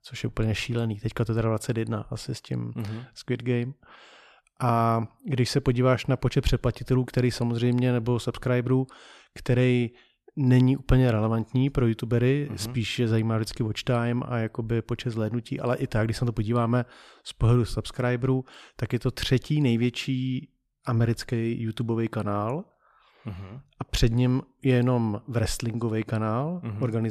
což je úplně šílený. Teďka to teda 21 asi s tím uh-huh. Squid Game. A když se podíváš na počet přeplatitelů, který samozřejmě, nebo subscriberů, který není úplně relevantní pro youtubery, uh-huh. spíš je zajímavý vždycky watch time a jakoby počet zhlédnutí, Ale i tak, když se na to podíváme z pohledu subscriberů, tak je to třetí největší americký youtubeový kanál, uh-huh. a před ním je jenom wrestlingový kanál, uh-huh.